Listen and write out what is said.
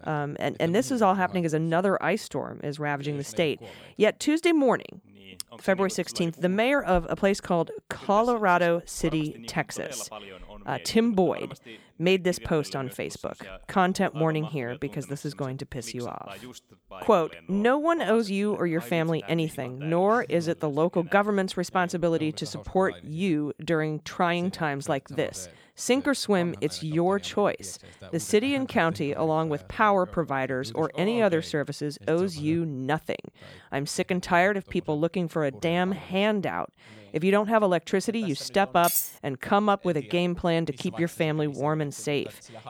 Um, and, and this is all happening as another ice storm is ravaging the state. Yet Tuesday morning, February 16th, the mayor of a place called Colorado City, Texas, uh, Tim Boyd, made this post on Facebook. Content warning here because this is going to piss you off. Quote, no one owes you or your family anything, nor is it the local government's responsibility to support you during trying times like this. Sink or swim, it's your choice. The city and county, along with power providers or any other services, owes you nothing. I'm sick and tired of people looking for a damn handout. If you don't have electricity, you step up and come up with a game plan to keep your family warm and safe.